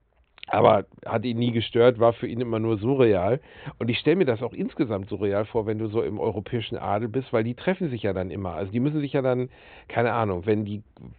aber hat ihn nie gestört, war für ihn immer nur surreal. Und ich stelle mir das auch insgesamt surreal vor, wenn du so im europäischen Adel bist, weil die treffen sich ja dann immer. Also die müssen sich ja dann, keine Ahnung, wenn die